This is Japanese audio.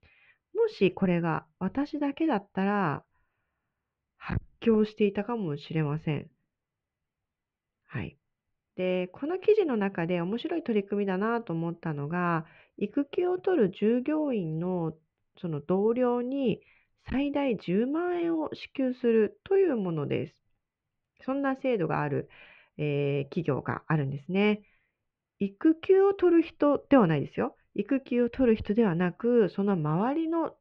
もしこれが私だけだったら発狂していたかもしれません。はい、でこの記事の中で面白い取り組みだなと思ったのが育休を取る従業員の,その同僚に最大10万円を支給するというものですそんな制度がある、えー、企業があるんですね。育休を取る人ではないですよ。育休を取る人ではなく、その周りの